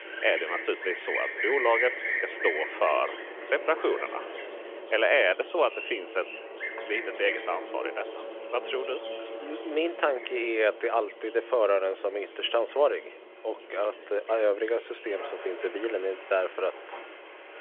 det naturligtvis så att bolaget ska stå för reparationerna. Eller är det så att det finns ett litet eget ansvar i detta. Vad tror du? Min tanke är att det alltid är föraren som är ytterst ansvarig. Och att det övriga system som finns i bilen är där för att